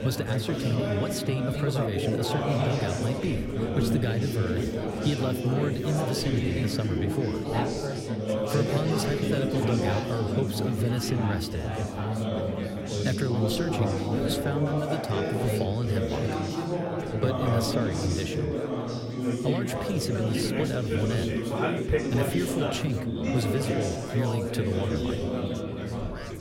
was to ascertain in what state of preservation a certain dugout might be, which the guide averred he had left moored in the vicinity the summer before. For upon this hypothetical dugout our hopes of venison rested. After a little searching, it was found under the top of a fallen hemlock, but in a sorry condition. A large piece had been split out of one end, and a fearful chink was visible nearly to the waterline.